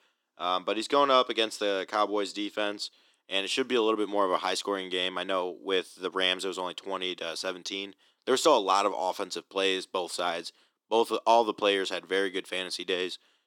Um, but he's going up against the Cowboys defense. And it should be a little bit more of a high scoring game. I know with the Rams, it was only 20 to 17. There's still a lot of offensive plays, both sides. Both of all the players had very good fantasy days.